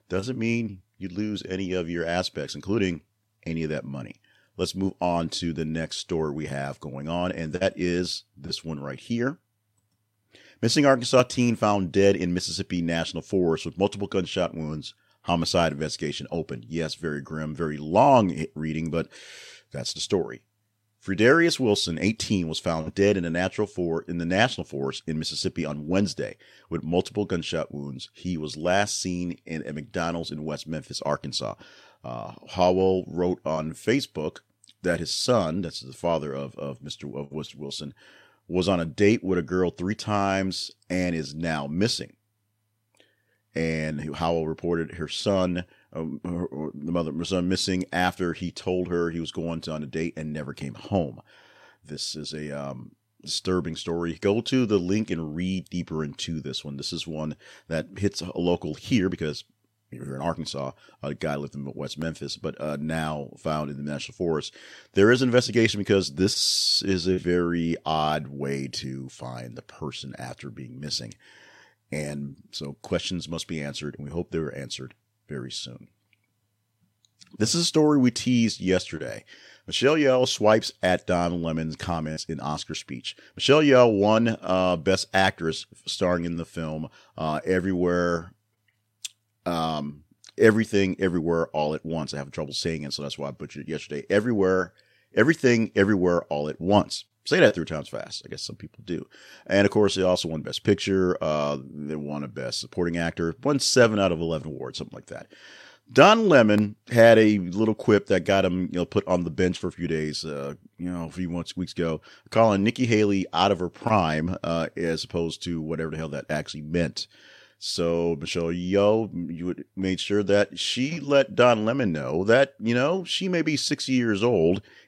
doesn't mean you would lose any of your aspects, including any of that money. Let's move on to the next story we have going on, and that is this one right here. Missing Arkansas teen found dead in Mississippi National Forest with multiple gunshot wounds. Homicide investigation opened. Yes, very grim, very long reading, but that's the story. Fredarius Wilson, 18, was found dead in a natural forest, in the National Forest in Mississippi on Wednesday with multiple gunshot wounds. He was last seen in a McDonald's in West Memphis, Arkansas. Uh, Howell wrote on Facebook that his son, that's the father of Mr. of Mr. Wilson was on a date with a girl three times and is now missing and howell reported her son the mother her son missing after he told her he was going to on a date and never came home this is a um, disturbing story go to the link and read deeper into this one this is one that hits a local here because here in Arkansas, a guy who lived in West Memphis, but uh, now found in the National Forest. There is an investigation because this is a very odd way to find the person after being missing. And so questions must be answered, and we hope they're answered very soon. This is a story we teased yesterday. Michelle Yeoh swipes at Don Lemon's comments in Oscar speech. Michelle Yeoh won uh, Best Actress starring in the film uh, Everywhere. Um, everything, everywhere, all at once. I have trouble saying it, so that's why I butchered it yesterday. Everywhere, everything, everywhere, all at once. Say that three times fast. I guess some people do. And of course, they also won Best Picture, uh, they won a best supporting actor, won seven out of eleven awards, something like that. Don Lemon had a little quip that got him, you know, put on the bench for a few days, uh, you know, a few months, weeks ago, calling Nikki Haley out of her prime, uh, as opposed to whatever the hell that actually meant. So, Michelle Yo made sure that she let Don Lemon know that, you know, she may be 60 years old